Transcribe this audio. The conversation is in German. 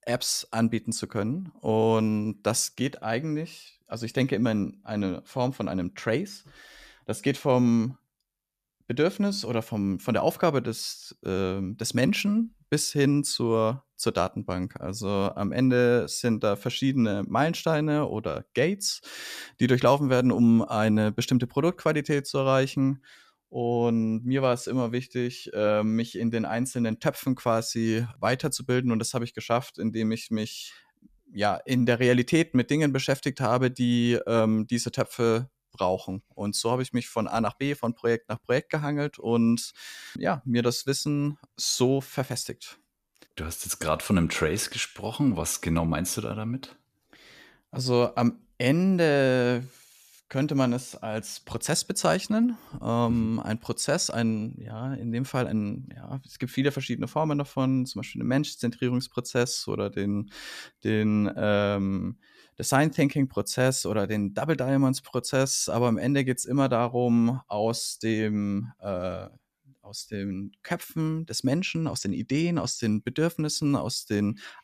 Apps anbieten zu können. Und das geht eigentlich, also ich denke immer in eine Form von einem Trace, das geht vom Bedürfnis oder vom, von der Aufgabe des, äh, des Menschen bis hin zur zur Datenbank. Also am Ende sind da verschiedene Meilensteine oder Gates, die durchlaufen werden, um eine bestimmte Produktqualität zu erreichen und mir war es immer wichtig, mich in den einzelnen Töpfen quasi weiterzubilden und das habe ich geschafft, indem ich mich ja in der Realität mit Dingen beschäftigt habe, die ähm, diese Töpfe brauchen und so habe ich mich von A nach B von Projekt nach Projekt gehangelt und ja, mir das Wissen so verfestigt. Du hast jetzt gerade von einem Trace gesprochen. Was genau meinst du da damit? Also am Ende könnte man es als Prozess bezeichnen. Mhm. Ein Prozess, ein ja, in dem Fall ein ja. Es gibt viele verschiedene Formen davon. Zum Beispiel den Menschzentrierungsprozess oder den den, ähm, Design Thinking Prozess oder den Double Diamonds Prozess. Aber am Ende geht es immer darum, aus dem aus den Köpfen des Menschen, aus den Ideen, aus den Bedürfnissen, aus den